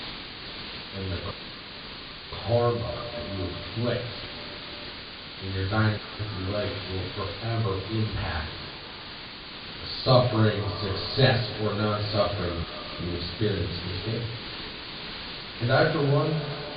and the karma that you inflict in your dynasty life will forever impact the suffering, success, or non suffering that you experience in this game. And I, for one,